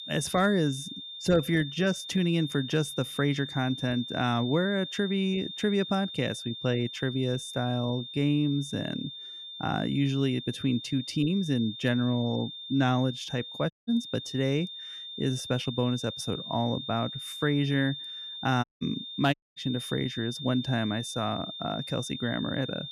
as far as so if you're just tuning in for just the frasier content, uh, we're a trivia trivia podcast. we play trivia style games and uh, usually between two teams in general knowledge type questions. but today is a special bonus episode all about frasier. Um, my connection to frasier is one time i saw uh, kelsey grammer at a